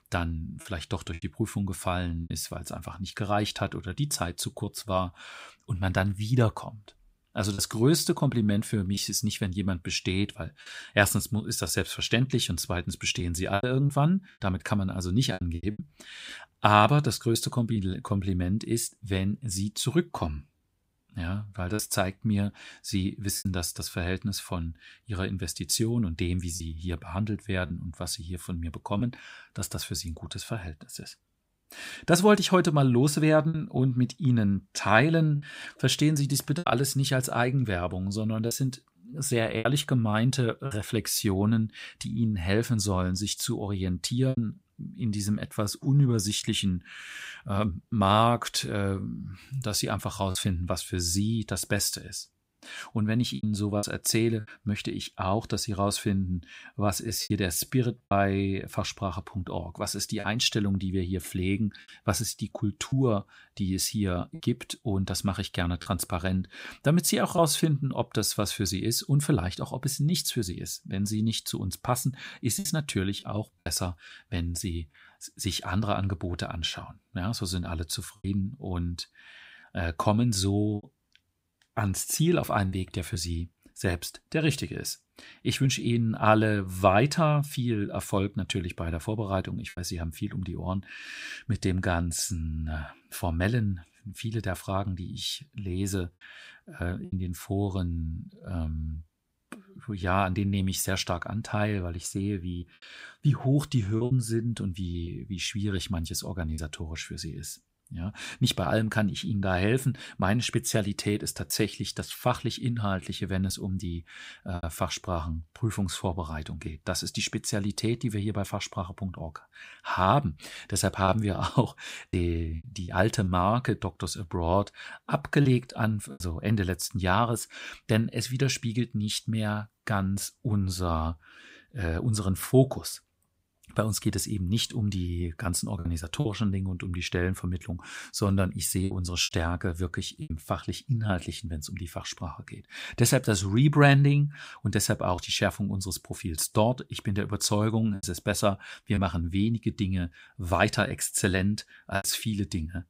dann vielleicht doch durch die Prüfung gefallen ist, weil es einfach nicht gereicht hat oder die Zeit zu kurz war und man dann wiederkommt. Also das größte Kompliment für mich ist nicht, wenn jemand besteht, weil erstens ist das selbstverständlich und zweitens bestehen sie alle irgendwann. Damit kann man also nicht angeben. Aber das größte Kompliment ist, wenn sie zurückkommen. Ja, weil das zeigt mir, Sie wissen, dass das Verhältnis von Ihrer Investition und dem, wie Sie hier behandelt werden und was Sie hier von mir bekommen, dass das für Sie ein gutes Verhältnis ist. Das wollte ich heute mal loswerden und mit Ihnen teilen. Verstehen Sie dies bitte alles nicht als Eigenwerbung, sondern das sind sehr ehrlich gemeinte Reflexionen, die Ihnen helfen sollen, sich zu orientieren. In diesem etwas unübersichtlichen äh, Markt, äh, dass sie einfach herausfinden, was für sie das Beste ist. Und wenn ich Ihnen sowas erzähle, möchte ich auch, dass Sie herausfinden, was ist hier der Spirit bei Fachsprache.org? Was ist die Einstellung, die wir hier pflegen? Was ist die Kultur, die es hier gibt? Und das mache ich gerne transparent, damit Sie auch herausfinden, ob das was für Sie ist und vielleicht auch, ob es nichts für Sie ist. Wenn Sie nicht zu uns passen, ist es natürlich auch besser, wenn Sie sich andere Angebote anschauen. Ja, so sind alle zufrieden und äh, kommen so. Ans Ziel auf einen Weg, der für Sie selbst der richtige ist. Ich wünsche Ihnen alle weiter viel Erfolg natürlich bei der Vorbereitung. Ich weiß, Sie haben viel um die Ohren mit dem ganzen Formellen. Viele der Fragen, die ich lese in den Foren, ähm, ja, an denen nehme ich sehr stark Anteil, weil ich sehe, wie, wie hoch die Hürden sind und wie, wie schwierig manches organisatorisch für Sie ist. Ja, nicht bei allem kann ich Ihnen da helfen. Meine Spezialität ist tatsächlich das fachlich-inhaltliche, wenn es um die äh, Fachsprachenprüfungsvorbereitung geht. Das ist die Spezialität, die wir hier bei Fachsprache.org haben. Deshalb haben wir auch die, die alte Marke Doctors Abroad abgelegt, an, also Ende letzten Jahres, denn es widerspiegelt nicht mehr ganz unser, äh, unseren Fokus. Bei uns geht es eben nicht um die ganzen organisatorischen Dinge und um die Stellenvermittlung, sondern ich sehe unsere Stärke wirklich im fachlich-inhaltlichen, wenn es um die Fachsprache geht. Deshalb das Rebranding und deshalb auch die Schärfung unseres Profils dort. Ich bin der Überzeugung, es ist besser. Wir machen wenige Dinge weiter exzellent als viele Dinge